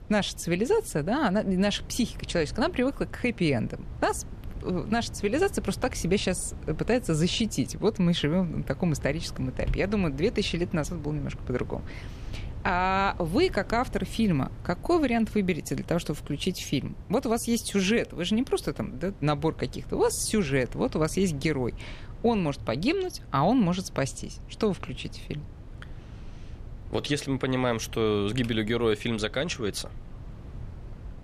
наша цивилизация, да, она, наша психика человеческая, она привыкла к хэппи-эндам. Наша цивилизация просто так себя сейчас пытается защитить. Вот мы живем на таком историческом этапе. Я думаю, 2000 лет назад был немножко по-другому. А вы, как автор фильма, какой вариант выберете для того, чтобы включить фильм? Вот у вас есть сюжет. Вы же не просто там да, набор каких-то. У вас сюжет, вот у вас есть герой. Он может погибнуть, а он может спастись. Что вы включить в фильм? Вот если мы понимаем, что с гибелью героя фильм заканчивается,